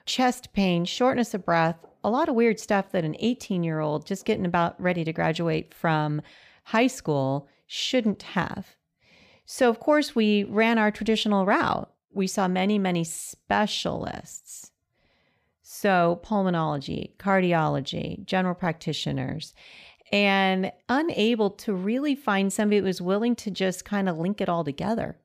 chest pain, shortness of breath, a lot of weird stuff that an 18-year-old just getting about ready to graduate from high school shouldn't have. So, of course, we ran our traditional route. We saw many, many specialists. So, pulmonology, cardiology, general practitioners, and unable to really find somebody who was willing to just kind of link it all together,